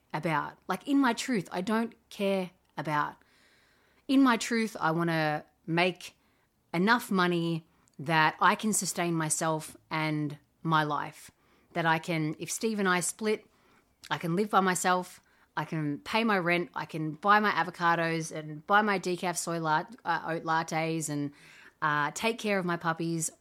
about. Like, in my truth, I don't care about. In my truth, I want to make enough money that I can sustain myself and my life. That I can, if Steve and I split, I can live by myself i can pay my rent i can buy my avocados and buy my decaf soy la- uh, oat lattes and uh, take care of my puppies